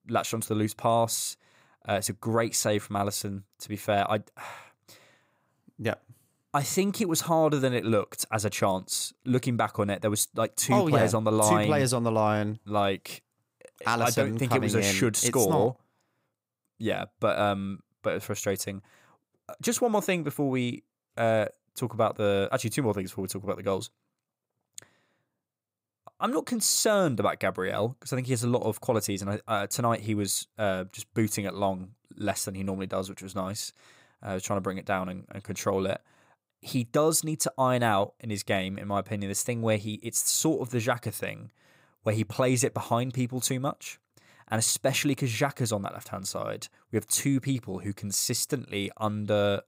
latched onto the loose pass. Uh, it's a great save from Allison. To be fair, I yeah, I think it was harder than it looked as a chance. Looking back on it, there was like two oh, players yeah. on the line. Two players on the line. Like Allison I don't think it was a in. should score. It's not- yeah, but um but it's frustrating. just one more thing before we uh, talk about the, actually two more things before we talk about the goals. i'm not concerned about gabriel because i think he has a lot of qualities and I, uh, tonight he was uh, just booting it long less than he normally does, which was nice, uh, I was trying to bring it down and, and control it. he does need to iron out in his game, in my opinion, this thing where he, it's sort of the jaka thing, where he plays it behind people too much. And especially because Xhaka's on that left-hand side, we have two people who consistently under